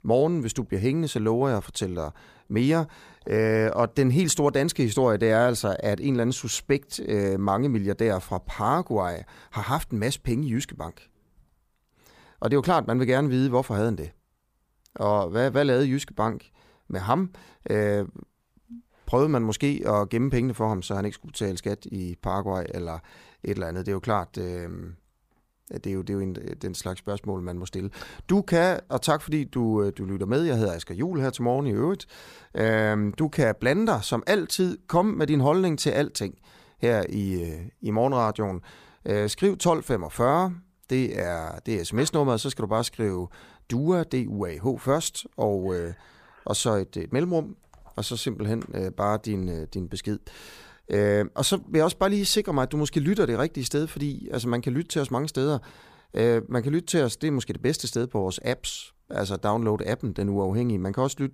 morgenen. Hvis du bliver hængende, så lover jeg at fortælle dig mere. Og den helt store danske historie, det er altså, at en eller anden suspekt mange milliardærer fra Paraguay har haft en masse penge i Jyske Bank. Og det er jo klart, man vil gerne vide, hvorfor havde han det? Og hvad, hvad lavede Jyske Bank med ham? Øh, prøvede man måske at gemme pengene for ham, så han ikke skulle betale skat i Paraguay eller et eller andet? Det er jo klart, at øh, det er jo den slags spørgsmål, man må stille. Du kan, og tak fordi du, du lytter med. Jeg hedder Asger Jule her til morgen i øvrigt. Øh, du kan blande dig som altid komme med din holdning til alting her i i morgenradion. Øh, skriv 1245. Det er, det er sms-nummeret, så skal du bare skrive Dua, d først, og, øh, og så et, et mellemrum, og så simpelthen øh, bare din, din besked. Øh, og så vil jeg også bare lige sikre mig, at du måske lytter det rigtige sted, fordi altså, man kan lytte til os mange steder. Øh, man kan lytte til os, det er måske det bedste sted på vores apps altså download appen, den uafhængige. Man kan også